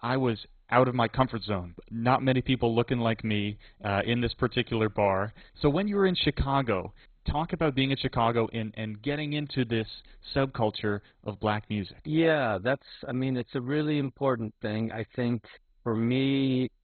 I was out of my comfort zone. Not many people looking like me uh, in this particular bar. So when you were in Chicago, Talk about being in Chicago and, and getting into this subculture of Black music. Yeah, that's, I mean, it's a really important thing. I think for me,